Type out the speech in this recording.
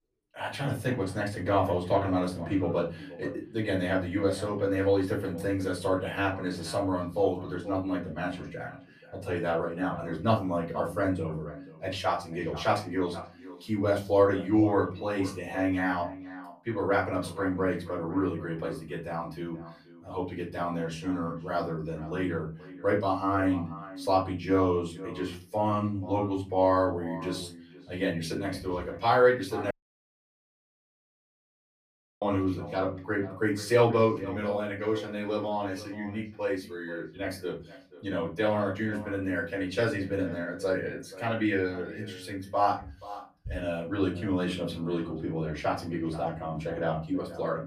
I try to think what's next in golf. I was talking about it, some people, but it, again, they have the U S open. They have all these different things that start to happen as the summer unfolds, but there's nothing like the master's Jack. I'll tell you that right now. And there's nothing like our friends over at shots and giggles, shots and giggles, key West Florida, your place to hang out. People are wrapping up spring breaks, but a really great place to get down to. I hope to get down there sooner rather than later, right behind sloppy joe's a just fun locals bar where you just again you're sitting next to like a pirate you're sitting next someone who's got a great great sailboat in the mid-atlantic ocean they live on it's a unique place where you're next to you know dale hunter jr. has been in there kenny chesney's been in there it's a it's kind of be a interesting spot and a really accumulation of some really cool people there ShotsandGiggles.com, check it out key west florida